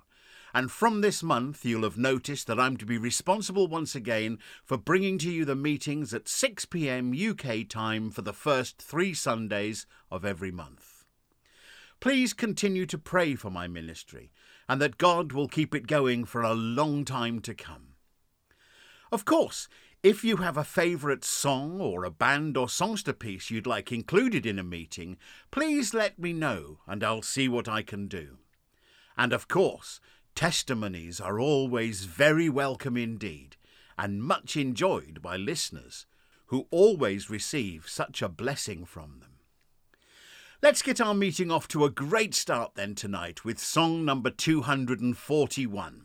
And from this month you'll have noticed that I'm to be responsible once again for bringing to you the meetings at 6 p.m. UK time for the first 3 Sundays of every month. Please continue to pray for my ministry and that God will keep it going for a long time to come. Of course, if you have a favourite song or a band or songster piece you'd like included in a meeting, please let me know and I'll see what I can do. And of course, testimonies are always very welcome indeed, and much enjoyed by listeners, who always receive such a blessing from them. Let's get our meeting off to a great start then tonight with song number 241.